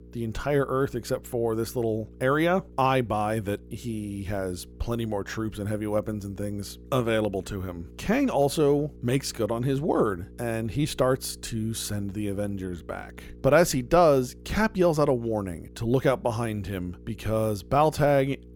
the entire earth except for this little area. I buy that he has plenty more troops and heavy weapons and things available to him. Kang also makes good on his word and he starts to send the Avengers back. But as he does, Cap yells out a warning to look out behind him because Baltag